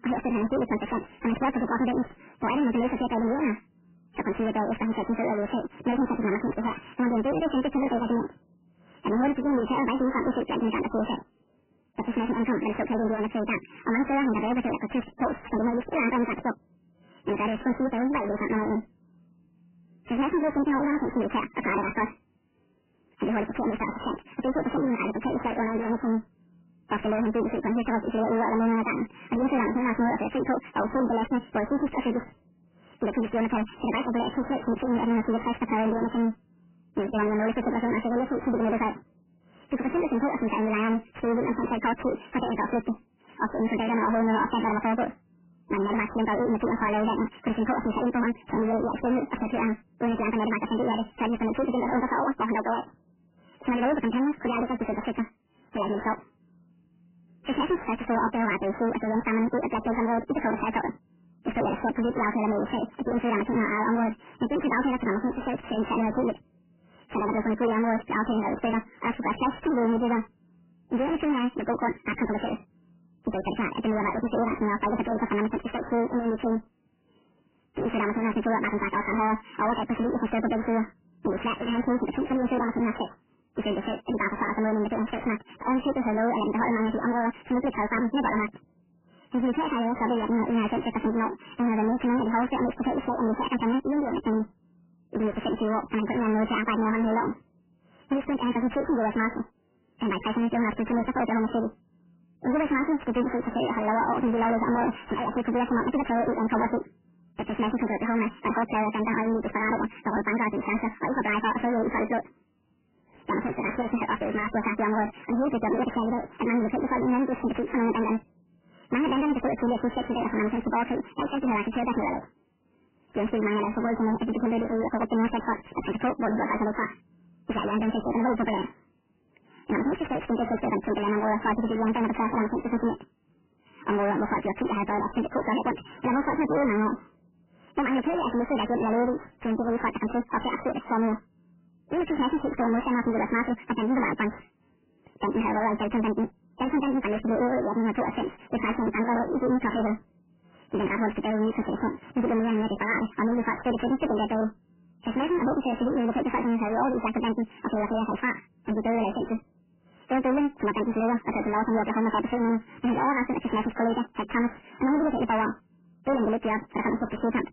og her stødte han angiveligt på en sergeant, som han spurgte på gebrokken engelsk. Hvor er det, man kan melde sig til at dræbe indianere? Så kun fire dage efter han satte sin fødder i USA, meldte han sig til den amerikanske hær, hvor han blev en del af det 5. kavaleriregiment. At man hurtigt gik ind i militæret, var ikke ligefrem uset blandt de migranter til USA. Da krigsmassen ankom, var de såkaldte indianerkrig i gang, og mange steder hang der på tysk, polsk, skandinavisk eller andre emigrantsprog. Men at gøre det efter kun fire dage var ikke ligefrem normalen. Chris Madsen blev 15 år i det amerikanske militær og klarede det ret godt. Han blev hurtigt kvartermester og sergeant og deltog f.eks. i en række brutale slag under indianerkrigen. Ofte led han dybest set på en hesteryg i flere uger eller måneder ad gangen og de indfødte amerikaneres måde at føre krig på var utrolig belastende, både fysisk og psykisk. De var typisk i undertal, så der var ikke regulære krigslag som i krigen i 1864, der prægede indianerkrigen. Nej, det var mere nålestiksoperationer og guerillakrig, som de benyttede sig af. De kunne f.eks. finde på at snige sig ind i lejrene, skyde vildt omkring sig i kort tid, for derefter at flygte. Ofte inden soldaterne overhovedet nåede at opfatte, hvad der var foregået. Når en nattevagt slendrede ud i naturen for at lade vandet, kunne de finde på at snige sig ind på ham, slå ham ihjel i al stillhed og skalpere ham, uden at de andre nattevagter fandt ud af det, før de efter noget tid begyndte at undre sig over, hvor han dog blev af. Så når de var ude på kampagner, kunne de aldrig rigtig føle sig sikre. Heller ikke, når de sov. Chris Massens første store opgave var at drive Sue og Cheyenne-stammerne ud af Black Hills-området i dakota territoriet det stod ellers sort på hvidt i aftaler med USA, at de indfødte amerikanere og ejede området. Men den type aftaler tog den amerikanske stat sjældent særlig højtidligt. Så da der blev fundet guld i området, blev aftalen revet i stykker, og der skulle gøres plads til de hvide nybyggere. Indianerkrigen er, med god grund, ret kontroversiel. I dag står det klart, at det mere var etniske udrensninger og folkefordrivelser fra den amerikanske stats side end egentlige krige. De indfødte amerikaneres metoder var som sagt også ret hårde, og overgreb på civile fandt sted på begge sider. Men det er svært ikke at have en smule sympati for de indfødte amerikaneres sag. De følte jo selv, at de bare forsvarede sig mod en invaderende statsmagt, der oven i købet havde lovet at lade dem beholde mange af de områder, som nu blev krævet fra dem med vold og magt. Hans militære karriere stoppede i 1891 efter 15 år, hvor han havde været med til nogle af de hårdeste og mest brutale slag og militære i Indianerkrigen i de næste 25 år kom han på en eller anden måde til at arbejde med at håndhæve loven. Mest kendt er han for sin tid som U.S. Marshal. Da han var i 60'erne, blev han også politimester for Oklahoma City. En U.S. Marshal skulle dybest set forsøge at holde lov og orden i de lovløse områder, som af og til kunne virke som om, at de var taget ud af en cowboyfilm. Da Chris Massen kom til Oklahoma, var det hårdt pladet af bander og egentlige desperatorer, der rød banker og chancer og ikke var blege for at slå ihjel i koldt blod. Det amerikanske retsvæsen havde ofte ikke meget at skulle have sagt i området, og det hele blev gjort mere besværligt af, at mange i lokalbefolkningen havde en vis sympati for nogle af banderne. Mange af banderne bestod af tidligere sydstatssoldater fra den amerikanske borgerkrig, der ikke rigtig havde accepteret deres nederlag. De undskyldte mange af deres forbrydelser med, at de bekæmpede de rige og korrupte nordstatsfolk, der trængte på, hvor de burde holde sig væk fra. Især jernbaneselskaberne var upopulære. Den amerikanske stat skænkede selskaberne kæmpe landområder for, at de kunne bygge jernbaner på tværs af det amerikanske kontinent. Områder, hvor folk i årtier havde drevet deres kæmpe koflokke rundt, eller hvor folk havde boet i mange år. Hvor mange lokale altså mistede deres hjem eller levevis, tjente de rige folk, der kom til, ofte absurde formuer. En af Chris Massens helt store modstandere som U.S. Marshall var banden The Wild Bunch. Banden havde rødder i Dalton-banden Dalton-banden var næsten blevet udryddet i 1892 ved et fejlslag en bankrøveri i byen Coffeyville. De vendte ret hurtigt tilbage i en ny konstellation, men de blev mere og mere desperate, og almindelige folk støtte til dem begyndte at dale. Krigsmassen og våbenfører civile i lokalbefolkningen havde i overvis jagtet banden, og flere og flere faldt fra, enten døde eller i fængsel, Bill Doolin, som var bandens leder, var taget til Lawson i Oklahoma for at besøge nogen, men han blev overrasket af Chris Massens kollega, Hack Thomas, og nogle af de lokale borgere. Doolin ville ikke give op, så der kom en hæftig skudkamp,